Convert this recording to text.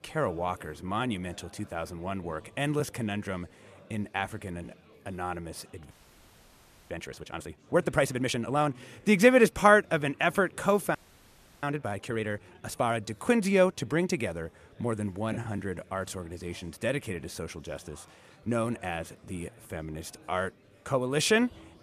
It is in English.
Kara Walker's monumental 2001 work, Endless Conundrum in African and Anonymous Adventurous, which honestly, worth the price of admission alone. The exhibit is part of an effort co-founded by curator Aspara DiQuinzio to bring together more than 100 arts organizations dedicated to social justice known as the Feminist Art Coalition.